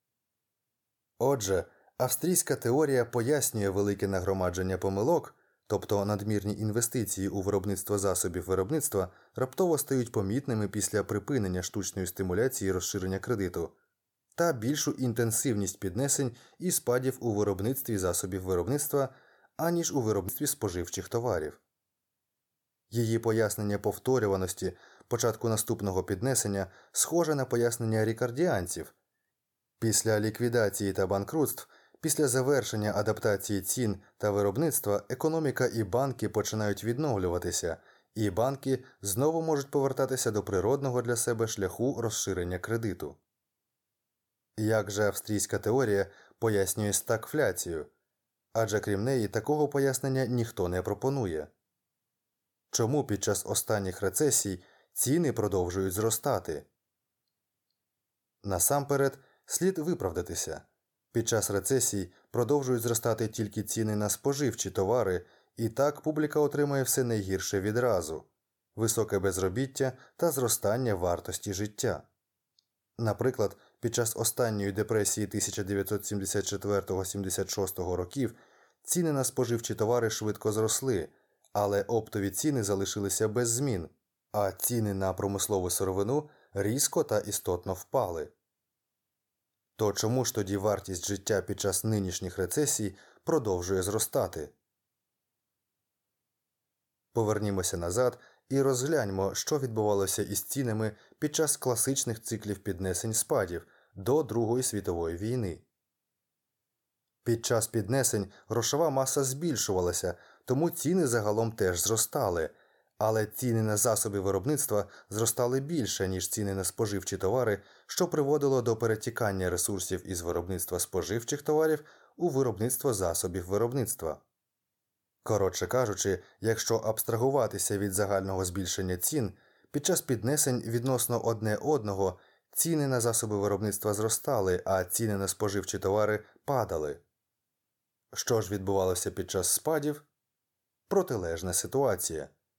Отже, австрійська теорія пояснює велике нагромадження помилок, тобто надмірні інвестиції у виробництво засобів виробництва, раптово стають помітними після припинення штучної стимуляції розширення кредиту. Та більшу інтенсивність піднесень і спадів у виробництві засобів виробництва аніж у виробництві споживчих товарів. Її пояснення повторюваності початку наступного піднесення схоже на пояснення рікардіанців. Після ліквідації та банкрутств, після завершення адаптації цін та виробництва, економіка і банки починають відновлюватися, і банки знову можуть повертатися до природного для себе шляху розширення кредиту. Як же австрійська теорія пояснює стакфляцію адже крім неї, такого пояснення ніхто не пропонує. Чому під час останніх рецесій ціни продовжують зростати? Насамперед слід виправдатися під час рецесій продовжують зростати тільки ціни на споживчі товари, і так публіка отримає все найгірше відразу високе безробіття та зростання вартості життя, наприклад. Під час останньої депресії 1974-76 років ціни на споживчі товари швидко зросли, але оптові ціни залишилися без змін, а ціни на промислову сировину різко та істотно впали. То чому ж тоді вартість життя під час нинішніх рецесій продовжує зростати? Повернімося назад і розгляньмо, що відбувалося із цінами під час класичних циклів піднесень спадів до Другої світової війни. Під час піднесень грошова маса збільшувалася, тому ціни загалом теж зростали, але ціни на засоби виробництва зростали більше, ніж ціни на споживчі товари, що приводило до перетікання ресурсів із виробництва споживчих товарів у виробництво засобів виробництва. Коротше кажучи, якщо абстрагуватися від загального збільшення цін, під час піднесень відносно одне одного ціни на засоби виробництва зростали, а ціни на споживчі товари падали. Що ж відбувалося під час спадів? Протилежна ситуація